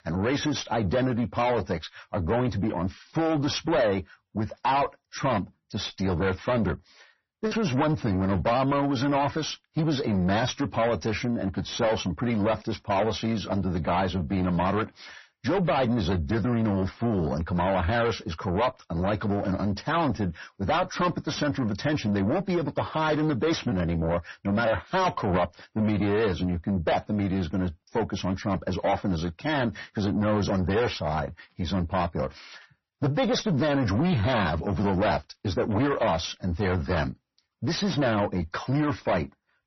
and racist identity politics are going to be on full display without Trump. To steal their thunder. This was one thing. When Obama was in office, he was a master politician and could sell some pretty leftist policies under the guise of being a moderate. Joe Biden is a dithering old fool, and Kamala Harris is corrupt, unlikable, and untalented. Without Trump at the center of attention, they won't be able to hide in the basement anymore, no matter how corrupt the media is. And you can bet the media is going to focus on Trump as often as it can, because it knows on their side he's unpopular. The biggest advantage we have over the left is that we're us and they're them. This is now a clear fight